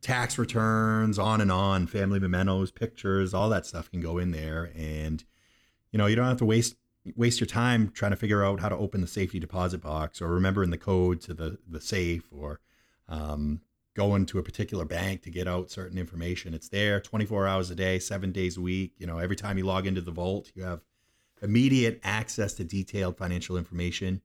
tax returns on and on family mementos pictures all that stuff can go in there and you know, you don't have to waste waste your time trying to figure out how to open the safety deposit box or remember the code to the, the safe or um, going to a particular bank to get out certain information. It's there, twenty four hours a day, seven days a week. You know, every time you log into the vault, you have immediate access to detailed financial information.